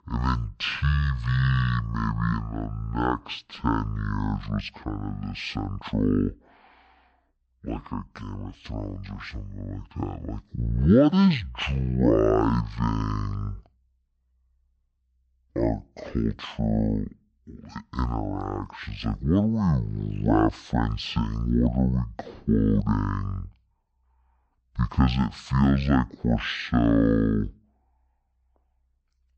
And then TV, maybe in the next 10 years, was kind of the central, like a Game of Thrones or something like that. Like, what is driving our cultural interactions? Like, what are we referencing? What are we quoting? Because it feels like we're so